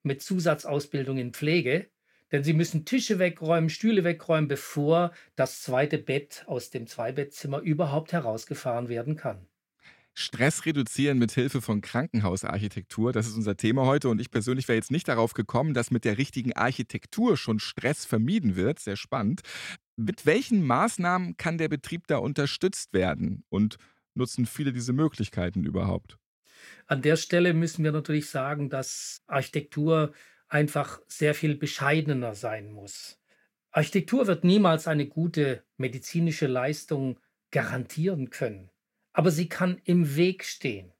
mit Zusatzausbildung in Pflege. Denn sie müssen Tische wegräumen, Stühle wegräumen, bevor das zweite Bett aus dem Zweibettzimmer überhaupt herausgefahren werden kann. Stress reduzieren mit Hilfe von Krankenhausarchitektur, das ist unser Thema heute. Und ich persönlich wäre jetzt nicht darauf gekommen, dass mit der richtigen Architektur schon Stress vermieden wird. Sehr spannend. Mit welchen Maßnahmen kann der Betrieb da unterstützt werden? Und nutzen viele diese Möglichkeiten überhaupt? An der Stelle müssen wir natürlich sagen, dass Architektur einfach sehr viel bescheidener sein muss. Architektur wird niemals eine gute medizinische Leistung garantieren können, aber sie kann im Weg stehen.